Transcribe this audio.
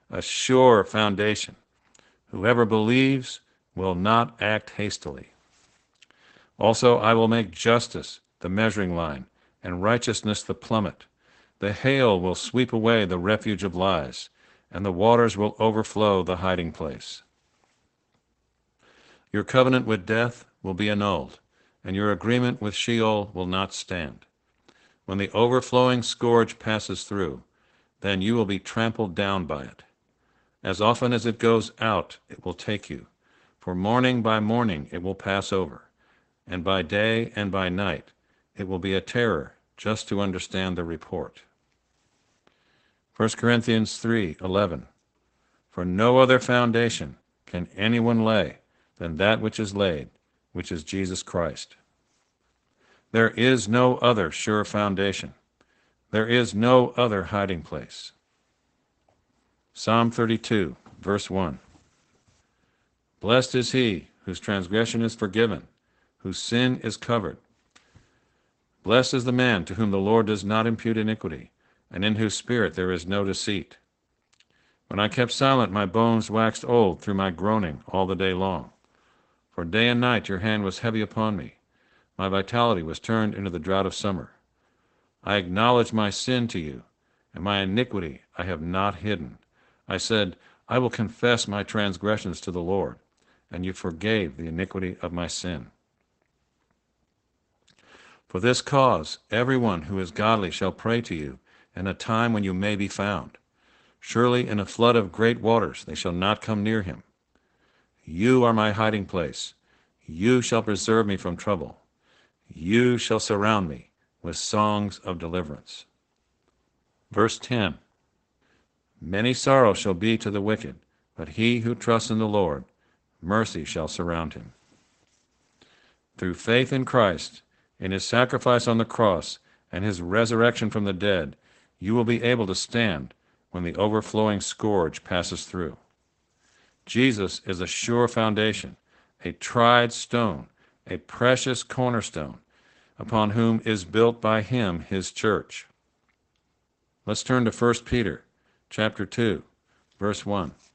a sure foundation. Whoever believes will not act hastily. Also, I will make justice the measuring line and righteousness the plummet. The hail will sweep away the refuge of lies, and the waters will overflow the hiding place. Your covenant with death will be annulled, and your agreement with Sheol will not stand. When the overflowing scourge passes through, then you will be trampled down by it. As often as it goes out, it will take you, for morning by morning it will pass over, and by day and by night it will be a terror just to understand the report. 1 Corinthians 3 11. For no other foundation can anyone lay than that which is laid, which is Jesus Christ. There is no other sure foundation. There is no other hiding place. Psalm 32, verse 1. Blessed is he whose transgression is forgiven, whose sin is covered. Blessed is the man to whom the Lord does not impute iniquity, and in whose spirit there is no deceit. When I kept silent, my bones waxed old through my groaning all the day long. For day and night your hand was heavy upon me my vitality was turned into the drought of summer i acknowledge my sin to you and my iniquity i have not hidden i said i will confess my transgressions to the lord and you forgave the iniquity of my sin for this cause everyone who is godly shall pray to you in a time when you may be found surely in a flood of great waters they shall not come near him you are my hiding place you shall preserve me from trouble you shall surround me with songs of deliverance. Verse 10 Many sorrows shall be to the wicked, but he who trusts in the Lord, mercy shall surround him. Through faith in Christ, in his sacrifice on the cross, and his resurrection from the dead, you will be able to stand when the overflowing scourge passes through. Jesus is a sure foundation, a tried stone a precious cornerstone upon whom is built by him his church. Let's turn to 1 Peter chapter 2, verse 1.